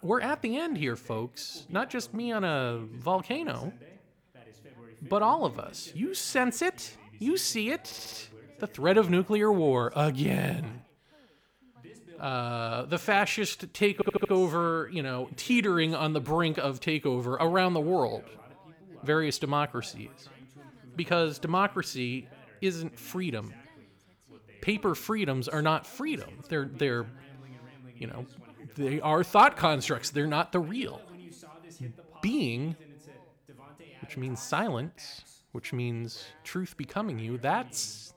We're at the end here, folks. Not just me on a volcano, but all of us. You sense it, you see it. The threat of nuclear war again. Uh, the fascist takeover, you know, teetering on the brink of takeover around the world. Various democracies, because democracy isn't freedom. Paper freedoms are not freedom. They're they're, you know, they are thought constructs. They're not the real being, which means silence, which means truth becoming you. That's